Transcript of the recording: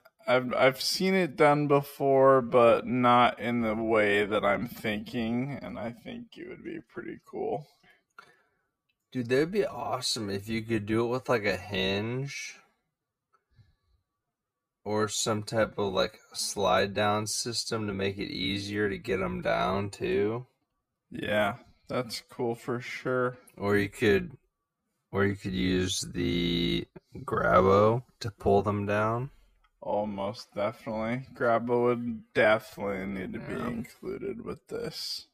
I've, I've seen it done before, but not in the way that I'm thinking. And I think it would be pretty cool. Dude, that'd be awesome if you could do it with like a hinge or some type of like a slide down system to make it easier to get them down too. Yeah, that's cool for sure. Or you could, or you could use the grabo to pull them down almost definitely a would definitely need to yeah. be included with this